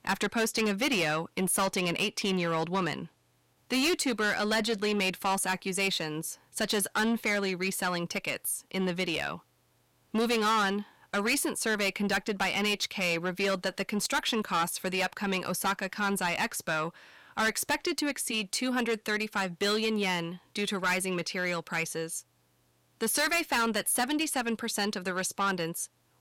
after posting a video insulting an 18-year-old woman. The YouTuber allegedly made false accusations such as unfairly reselling tickets in the video. Moving on, a recent survey conducted by NHK revealed that the construction costs for the upcoming Osaka Kansai Expo are expected to exceed 235 billion yen due to rising material prices. The survey found that 77% of the respondents